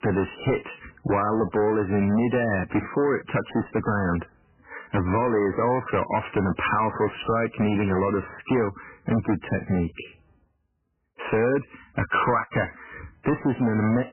that is hit while the ball is in midair before it touches the ground. A volley is also often a powerful strike needing a lot of skill and good technique. Third, a cracker. This isn't an ama-